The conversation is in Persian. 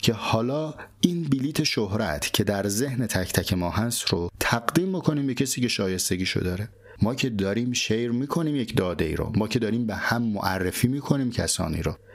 که حالا این بلیت شهرت که در ذهن تک تک ما هست رو تقدیم بکنیم به کسی که شایستگی شده داره ما که داریم شیر میکنیم یک داده رو ما که داریم به هم معرفی میکنیم کسانی رو